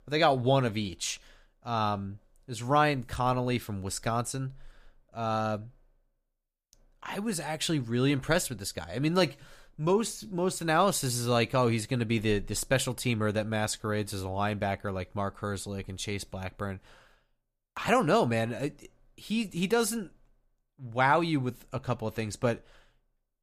but they got one of each. Um, it was Ryan Connolly from Wisconsin? Um, uh, I was actually really impressed with this guy. I mean, like most most analysis is like, oh, he's going to be the the special teamer that masquerades as a linebacker, like Mark Herzlich and Chase Blackburn i don't know man he, he doesn't wow you with a couple of things but